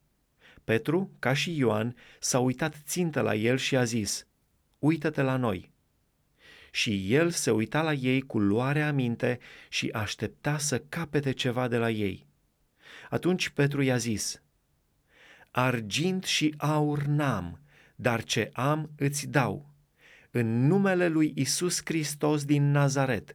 Petru, ca și Ioan, s-a uitat țintă la el și a zis, Uită-te la noi! Și el se uita la ei cu luarea aminte și aștepta să capete ceva de la ei. Atunci Petru i-a zis, Argint și aur n-am, dar ce am îți dau. În numele lui Isus Hristos din Nazaret,